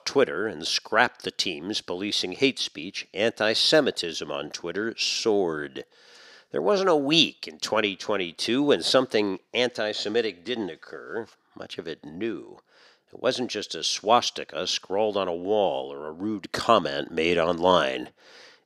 Twitter and scrapped the teams policing hate speech, anti Semitism on Twitter soared there wasn't a week in 2022 when something anti-semitic didn't occur. much of it new. it wasn't just a swastika scrawled on a wall or a rude comment made online.